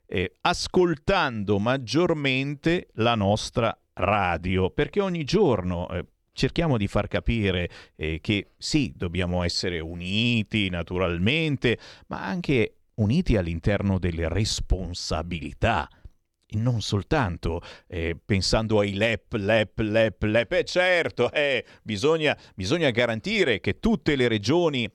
ascoltando maggiormente la nostra radio, perché ogni giorno eh, cerchiamo di far capire eh, che sì, dobbiamo essere uniti naturalmente, ma anche uniti all'interno delle responsabilità, e non soltanto eh, pensando ai lep lep lep lep lep, eh, certo, eh, bisogna, bisogna garantire che tutte le regioni